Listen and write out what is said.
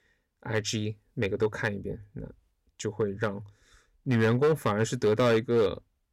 、IG 每个都看一遍，那就会让女员工反而是得到一个